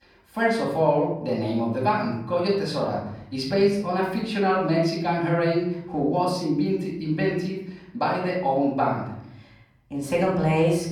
First of all, the name of the band, Coyo Tesora, is based on a fictional Mexican heroine who was invented by the own band in second place,